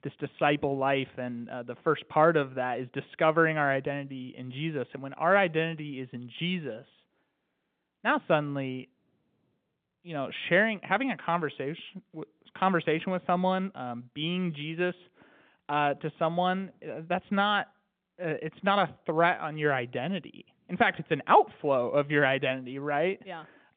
this disciple life, and uh, the first part of that is discovering our identity in Jesus. And when our identity is in Jesus, now suddenly, you know, sharing, having a conversation conversation with someone, um, being Jesus uh, to someone, that's not uh, it's not a threat on your identity. In fact, it's an outflow of your identity, right? Yeah.